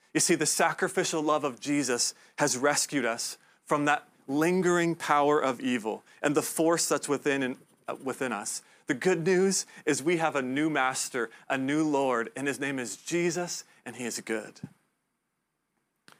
You see, the sacrificial love of Jesus has rescued us from that lingering power of evil and the force that's within, and, uh, within us. The good news is we have a new master, a new Lord, and his name is Jesus, and he is good.